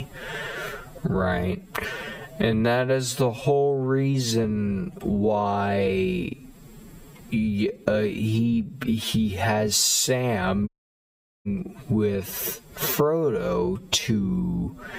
right and that is the whole reason why he, uh, he he has sam going with frodo to